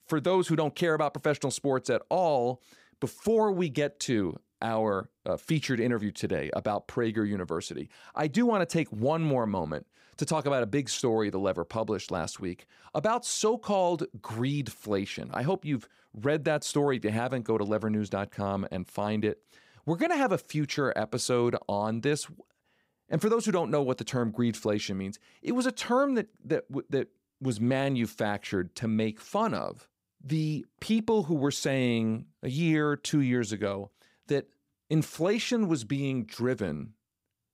For those who don't care about professional sports at all, before we get to our uh, featured interview today about Prager University, I do want to take one more moment to talk about a big story the Lever published last week about so-called greedflation. I hope you've read that story. If you haven't, go to levernews.com and find it. We're going to have a future episode on this. And for those who don't know what the term greedflation means, it was a term that that that. Was manufactured to make fun of the people who were saying a year, or two years ago that inflation was being driven